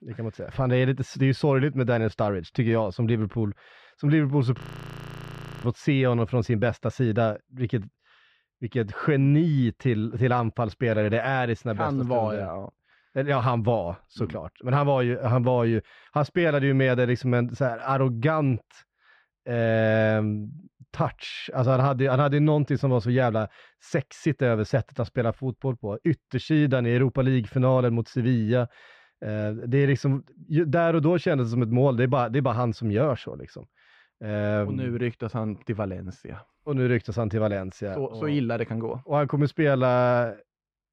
Det kan inte säga. Fan, det, är lite, det är ju sorgligt med Daniel Sturridge, tycker jag. Som, Liverpool, som Liverpool-supporter verkligen fått se honom från sin bästa sida. Vilket, vilket geni till, till anfallsspelare det är i sina han bästa stunder. Han var, studier. ja. Eller, ja, han var, såklart. Mm. Men han var ju, han var ju, han spelade ju med liksom en så här arrogant eh, touch. Alltså han, hade, han hade ju någonting som var så jävla sexigt över sättet han spelade fotboll på. Yttersidan i Europa League-finalen mot Sevilla. Det är liksom, där och då kändes det som ett mål. Det är bara, det är bara han som gör så liksom. Och nu ryktas han till Valencia. Och nu ryktas han till Valencia. Så, och, så illa det kan gå. Och han kommer spela